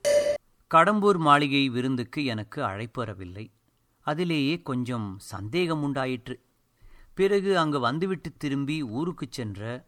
கடம்பூர் மாளிகை விருந்துக்கு எனக்கு அழைப்பு வரவில்லை அதிலேயே கொஞ்சம் சந்தேகம் உண்டாயிற்று பிறகு அங்கு வந்துவிட்டு திரும்பி ஊருக்குச் சென்ற